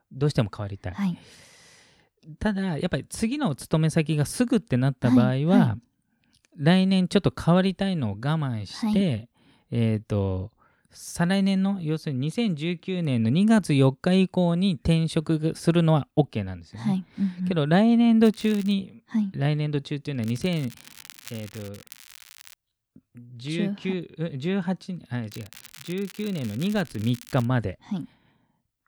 どうしても変わりたい。はい、ただ、やっぱり次の勤め先がすぐってなった場合は、はいはい、来年ちょっと変わりたいのを我慢して、はいえー、と再来年の要するに2019年の2月4日以降に転職するのは OK なんですよ、ねはいうんうん、けど来年度中に、はい、来年度中というのは2 0えっ、ー、年。19, あ違う19年の2月3日まで